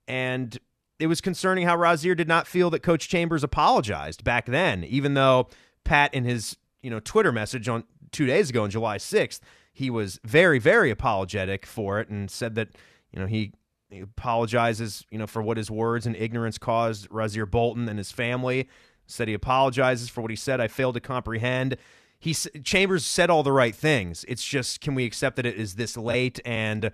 and it was concerning how Razier did not feel that coach Chambers apologized back then even though Pat in his you know Twitter message on 2 days ago on July 6th he was very very apologetic for it and said that you know he, he apologizes you know for what his words and ignorance caused Razier Bolton and his family said he apologizes for what he said I failed to comprehend he, chambers said all the right things it's just can we accept that it is this late and